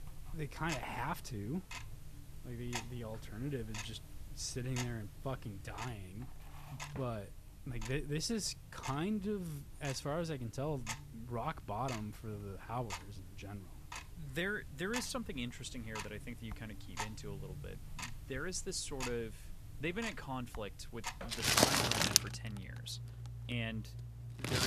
they kind of have to like the the alternative is just sitting there and fucking dying but like th- this is kind of as far as i can tell rock bottom for the howlers in general there there is something interesting here that i think that you kind of keyed into a little bit there is this sort of they've been in conflict with the society remnant for 10 years and there